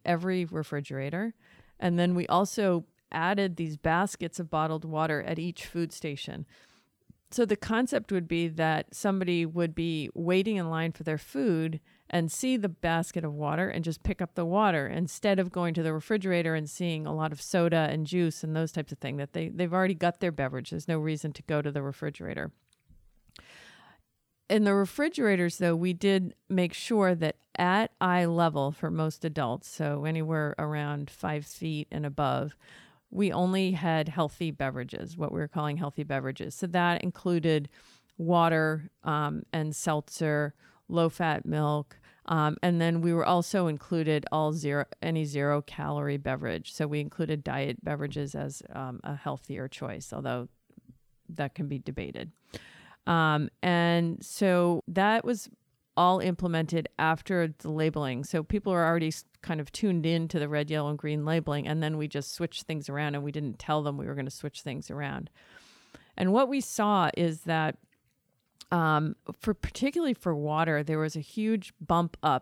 every refrigerator. And then we also added these baskets of bottled water at each food station. So, the concept would be that somebody would be waiting in line for their food and see the basket of water and just pick up the water instead of going to the refrigerator and seeing a lot of soda and juice and those types of things that they, they've already got their beverage. There's no reason to go to the refrigerator. In the refrigerators, though, we did make sure that at eye level for most adults, so anywhere around five feet and above, we only had healthy beverages. What we were calling healthy beverages, so that included water um, and seltzer, low-fat milk, um, and then we were also included all zero, any zero-calorie beverage. So we included diet beverages as um, a healthier choice, although that can be debated. Um, and so that was all implemented after the labeling. So people are already. Kind of tuned in to the red, yellow, and green labeling, and then we just switched things around, and we didn't tell them we were going to switch things around. And what we saw is that, um, for particularly for water, there was a huge bump